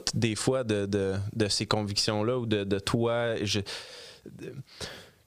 des fois de, de, de ces convictions-là ou de, de toi. Je...